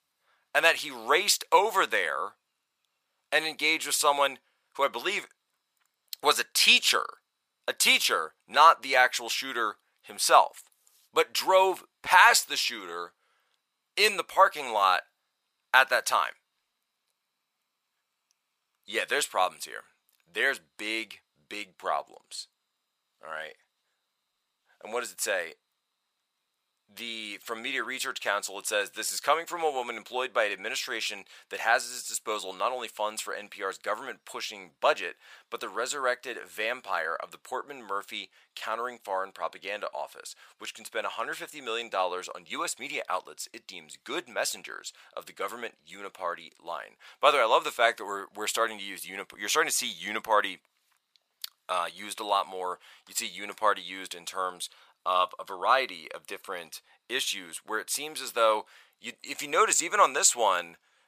And that he raced over there and engaged with someone who I believe was a teacher, a teacher, not the actual shooter himself, but drove past the shooter in the parking lot at that time. Yeah, there's problems here. There's big, big problems. All right. And what does it say? the from media research council it says this is coming from a woman employed by an administration that has at its disposal not only funds for npr's government pushing budget but the resurrected vampire of the portman murphy countering foreign propaganda office which can spend 150 million dollars on us media outlets it deems good messengers of the government uniparty line by the way i love the fact that we're we're starting to use uniparty you're starting to see uniparty uh used a lot more you'd see uniparty used in terms of a variety of different issues where it seems as though, you, if you notice even on this one,